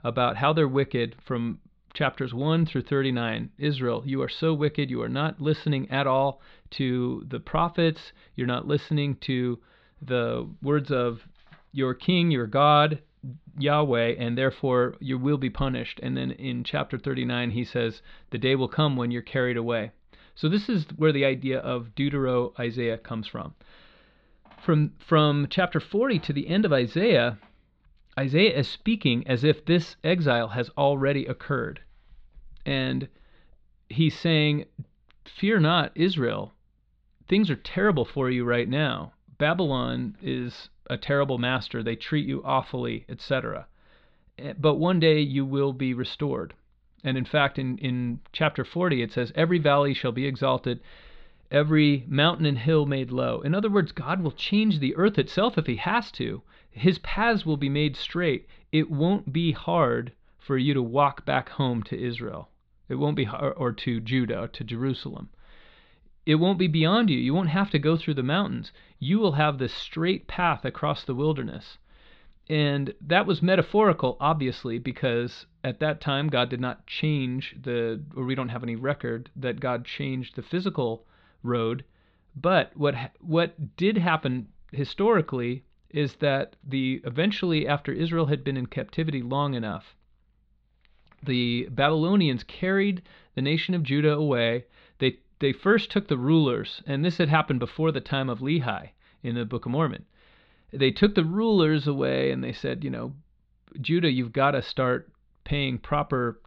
about how they're wicked from chapters 1 through 39. Israel, you are so wicked, you are not listening at all to the prophets, you're not listening to the words of your king, your god, Yahweh, and therefore you will be punished. And then in chapter 39 he says, "The day will come when you're carried away." So this is where the idea of deutero Isaiah comes from. From from chapter 40 to the end of Isaiah, Isaiah is speaking as if this exile has already occurred. And he's saying, "Fear not, Israel. Things are terrible for you right now. Babylon is a terrible master they treat you awfully etc but one day you will be restored and in fact in, in chapter 40 it says every valley shall be exalted every mountain and hill made low in other words god will change the earth itself if he has to his paths will be made straight it won't be hard for you to walk back home to israel it won't be hard or to judah or to jerusalem it won't be beyond you you won't have to go through the mountains you will have this straight path across the wilderness and that was metaphorical obviously because at that time god did not change the or we don't have any record that god changed the physical road but what what did happen historically is that the eventually after israel had been in captivity long enough the babylonians carried the nation of judah away they they first took the rulers, and this had happened before the time of Lehi in the Book of Mormon. They took the rulers away, and they said, "You know, Judah, you've got to start paying proper